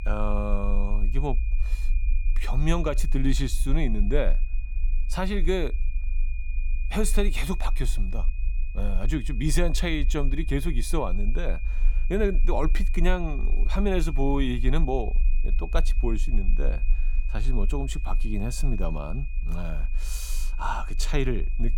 어, 이게 뭐 변명같이 들리실 수는 있는데 사실, 그, 헤어스타일이 계속 바뀌었습니다. 아주 좀 미세한 차이점들이 계속 있어 왔는데, 얼핏 그냥 화면에서 보이기는 뭐, 똑같이 보일 수 있는데, 사실 뭐 조금씩 바뀌긴 했습니다만, 네. 아, 그 차이를